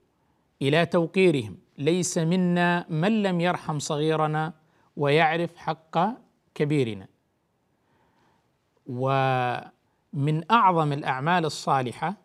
إلى توقيرهم ليس منا من لم يرحم صغيرنا ويعرف حق كبيرنا ومن اعظم الاعمال الصالحه